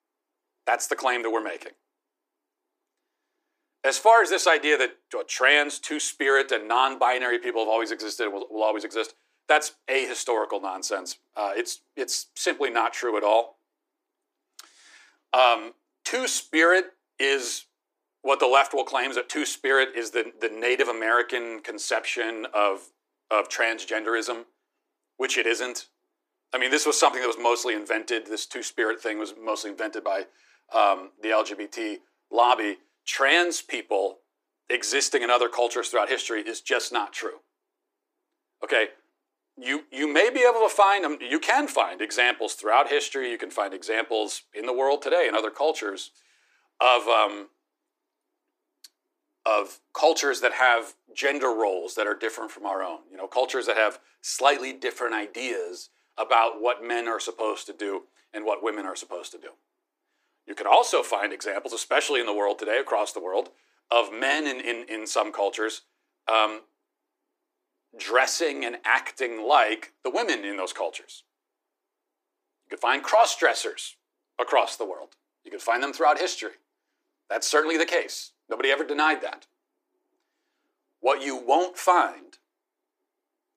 that's the claim that we're making as far as this idea that uh, trans two-spirit and non-binary people have always existed will, will always exist that's ahistorical nonsense uh, it's, it's simply not true at all um, two-spirit is what the left will claim is that two-spirit is the, the native american conception of, of transgenderism which it isn't i mean, this was something that was mostly invented. this two-spirit thing was mostly invented by um, the lgbt lobby. trans people existing in other cultures throughout history is just not true. okay, you, you may be able to find, I mean, you can find examples throughout history, you can find examples in the world today in other cultures of, um, of cultures that have gender roles that are different from our own, you know, cultures that have slightly different ideas about what men are supposed to do and what women are supposed to do you can also find examples especially in the world today across the world of men in, in, in some cultures um, dressing and acting like the women in those cultures you can find cross-dressers across the world you can find them throughout history that's certainly the case nobody ever denied that what you won't find